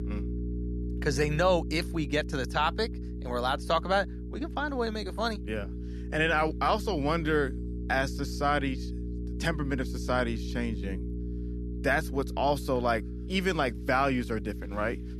because mm. they know if we get to the topic and we're allowed to talk about it, we can find a way to make it funny. Yeah, and then I also wonder as society, the temperament of society is changing. That's what's also like. Even like values are different, right?